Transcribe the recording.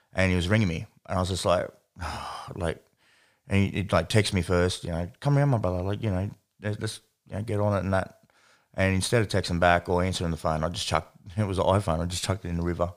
and he was ringing me and I was just like oh, like and he would like text me first you know come around my brother like you know let's you know, get on it and that and instead of texting back or answering the phone I just chucked it was an iPhone I just chucked it in the river